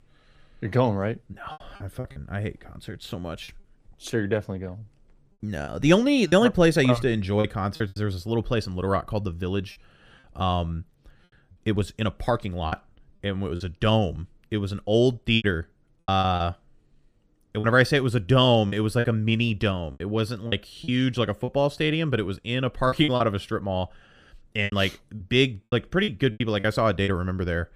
you're going right no I fucking I hate concerts so much sure so you're definitely going. No, the only the only place I used to enjoy concerts is there was this little place in Little Rock called the Village. Um, it was in a parking lot, and it was a dome. It was an old theater. Uh, whenever I say it was a dome, it was like a mini dome. It wasn't like huge, like a football stadium, but it was in a parking lot of a strip mall, and like big, like pretty good people. Like I saw a date to remember there,